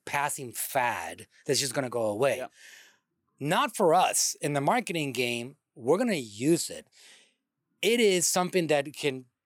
passing fad that's just gonna go away. Yeah. Not for us in the marketing game, we're gonna use it. It is something that can